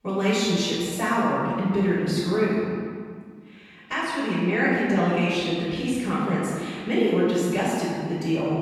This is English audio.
Relationships soured and bitterness grew. As for the American delegation at the Peace Conference, many were disgusted with the deal,